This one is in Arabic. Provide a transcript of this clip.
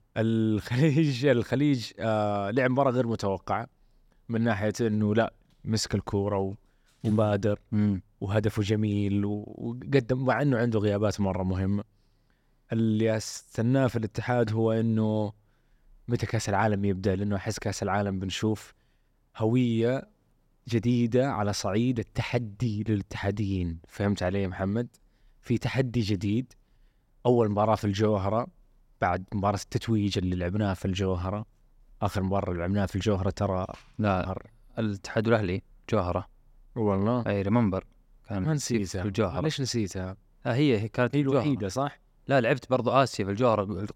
الخليج الخليج لعب مباراة غير متوقعة من ناحية انه لا مسك الكورة ومبادر م. وهدفه جميل وقدم مع انه عنده غيابات مرة مهمة. اللي استناه في الاتحاد هو انه متى كاس العالم يبدا لانه احس كاس العالم بنشوف هويه جديده على صعيد التحدي للاتحاديين فهمت علي محمد في تحدي جديد اول مباراه في الجوهره بعد مباراه التتويج اللي لعبناها في الجوهره اخر مباراه لعبناها في الجوهره ترى لا الاتحاد الاهلي جوهره والله اي ريمبر كان نسيتها الجوهره ليش نسيتها ها هي, هي كانت هي الوحيده جهرة. صح لا لعبت برضه اسيا في الجوهره